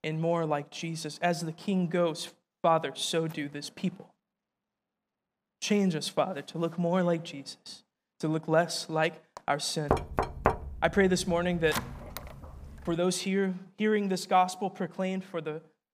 and more like Jesus. As the King goes, Father, so do this people. Change us, Father, to look more like Jesus, to look less like our sin. I pray this morning that for those here, hearing this gospel proclaimed for the